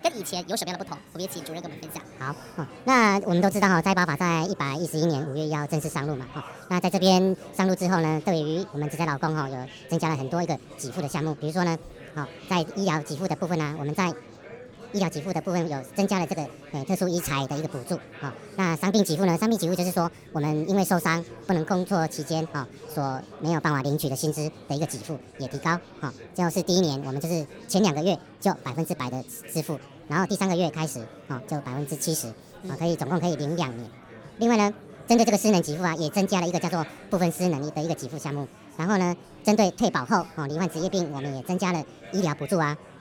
跟以前有什么样的不同？我们也请主任跟我们分享。好，哦，那我们都知道、哦，哈，灾保法在一百一十一年五月一号正式上路嘛，哦，那在这边上路之后呢，对于我们职灾劳工、哦，哈，有增加了很多一个。给付的项目，比如说呢，哦，在医疗给付的部分呢、啊，我们在医疗给付的部分有增加了这个诶特殊医财的一个补助，哦，那伤病给付呢？伤病给付就是说，我们因为受伤不能工作期间，哦，所没有办法领取的薪资的一个给付也提高，哦，就是第一年我们就是前两个月就百分之百的支付。然后第三个月开始，哦，就百分之七十，啊，可以总共可以领两年。另外呢，针对这个私能给付啊，也增加了一个叫做部分私能力的一个给付项目。然后呢，针对退保后哦罹患职业病，我们也增加了医疗补助啊